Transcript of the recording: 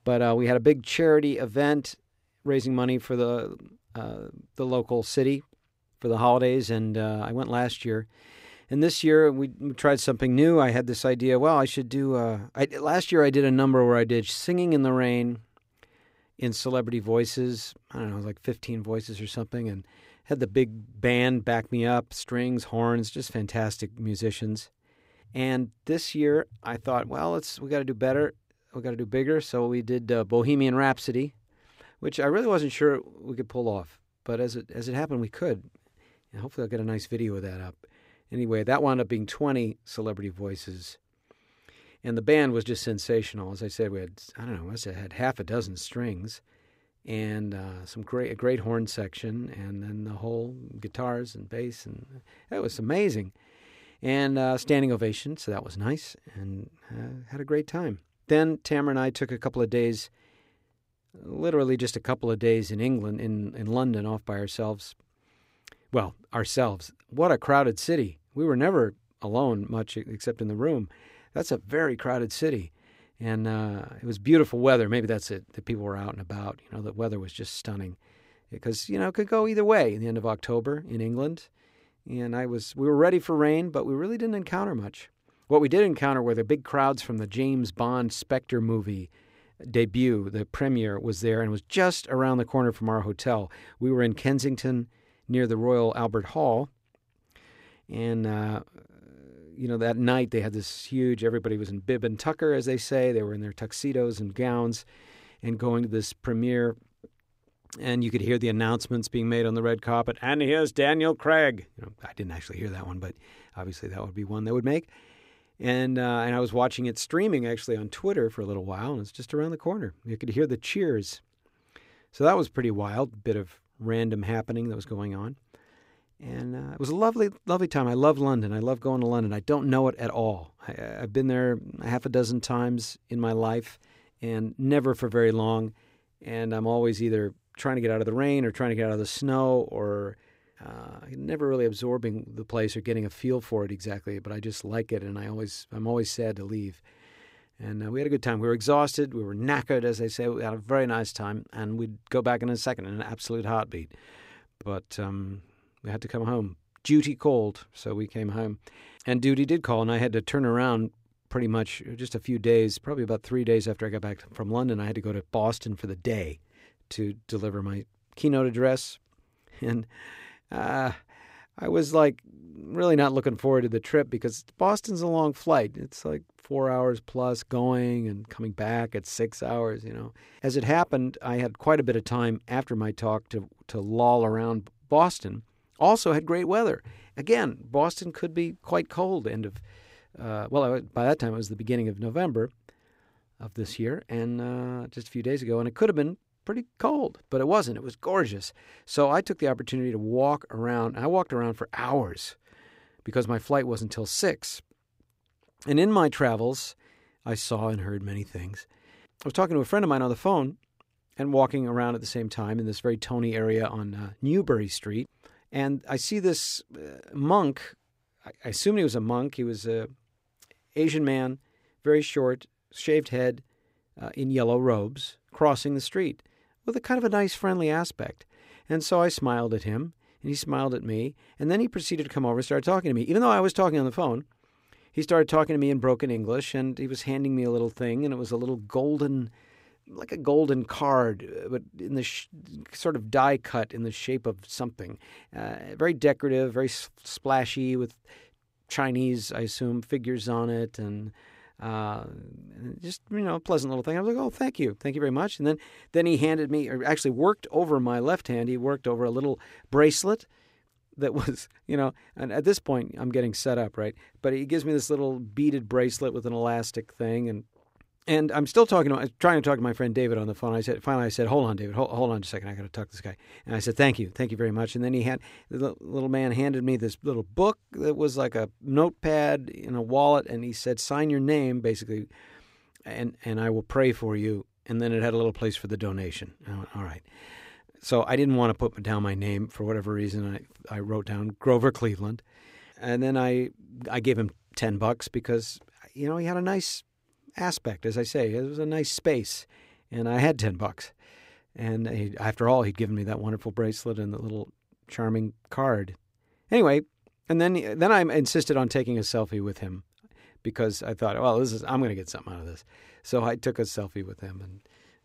But uh, we had a big charity event, raising money for the uh, the local city, for the holidays. And uh, I went last year, and this year we tried something new. I had this idea. Well, I should do. Uh, I, last year I did a number where I did "Singing in the Rain." In celebrity voices, I don't know, like 15 voices or something, and had the big band back me up—strings, horns, just fantastic musicians. And this year, I thought, well, it's we got to do better, we got to do bigger. So we did uh, Bohemian Rhapsody, which I really wasn't sure we could pull off, but as it as it happened, we could. And Hopefully, I'll get a nice video of that up. Anyway, that wound up being 20 celebrity voices. And the band was just sensational. As I said, we had I don't know, I have had half a dozen strings, and uh, some great a great horn section, and then the whole guitars and bass, and it was amazing. And uh, standing ovation, so that was nice, and uh, had a great time. Then Tamara and I took a couple of days, literally just a couple of days in England, in in London, off by ourselves. Well, ourselves. What a crowded city! We were never alone much, except in the room that's a very crowded city and uh, it was beautiful weather maybe that's it that people were out and about you know the weather was just stunning because you know it could go either way in the end of october in england and i was we were ready for rain but we really didn't encounter much what we did encounter were the big crowds from the james bond spectre movie debut the premiere was there and was just around the corner from our hotel we were in kensington near the royal albert hall and uh, you know that night they had this huge everybody was in bib and tucker as they say they were in their tuxedos and gowns and going to this premiere and you could hear the announcements being made on the red carpet and here's Daniel Craig you know i didn't actually hear that one but obviously that would be one they would make and uh, and i was watching it streaming actually on twitter for a little while and it's just around the corner you could hear the cheers so that was pretty wild a bit of random happening that was going on and uh, it was a lovely, lovely time. I love London. I love going to London. I don't know it at all. I, I've been there a half a dozen times in my life, and never for very long. And I'm always either trying to get out of the rain or trying to get out of the snow, or uh, never really absorbing the place or getting a feel for it exactly. But I just like it, and I always, I'm always sad to leave. And uh, we had a good time. We were exhausted. We were knackered, as they say. We had a very nice time, and we'd go back in a second in an absolute heartbeat. But um, we had to come home, duty cold, so we came home. And Duty did call, and I had to turn around pretty much just a few days, probably about three days after I got back from London. I had to go to Boston for the day to deliver my keynote address. And uh, I was like, really not looking forward to the trip because Boston's a long flight. It's like four hours plus going and coming back at six hours. you know, As it happened, I had quite a bit of time after my talk to to loll around Boston also had great weather. again, boston could be quite cold. End of, uh, well, by that time it was the beginning of november of this year and uh, just a few days ago, and it could have been pretty cold, but it wasn't. it was gorgeous. so i took the opportunity to walk around. And i walked around for hours because my flight wasn't until six. and in my travels, i saw and heard many things. i was talking to a friend of mine on the phone and walking around at the same time in this very tony area on uh, newbury street and i see this monk i assume he was a monk he was a asian man very short shaved head uh, in yellow robes crossing the street with a kind of a nice friendly aspect and so i smiled at him and he smiled at me and then he proceeded to come over and start talking to me even though i was talking on the phone he started talking to me in broken english and he was handing me a little thing and it was a little golden like a golden card, but in the sh- sort of die cut in the shape of something. Uh, very decorative, very s- splashy with Chinese, I assume, figures on it. And uh, just, you know, a pleasant little thing. I was like, oh, thank you. Thank you very much. And then, then he handed me, or actually worked over my left hand, he worked over a little bracelet that was, you know, and at this point I'm getting set up, right? But he gives me this little beaded bracelet with an elastic thing and. And I'm still talking to, trying to talk to my friend David on the phone. I said finally, I said, "Hold on, David. Hold hold on a second. I got to talk to this guy." And I said, "Thank you. Thank you very much." And then he had the little man handed me this little book that was like a notepad in a wallet, and he said, "Sign your name, basically, and and I will pray for you." And then it had a little place for the donation. I went, "All right." So I didn't want to put down my name for whatever reason. I I wrote down Grover Cleveland, and then I I gave him ten bucks because you know he had a nice aspect as i say it was a nice space and i had ten bucks and he, after all he'd given me that wonderful bracelet and the little charming card anyway and then, then i insisted on taking a selfie with him because i thought well this is i'm going to get something out of this so i took a selfie with him and,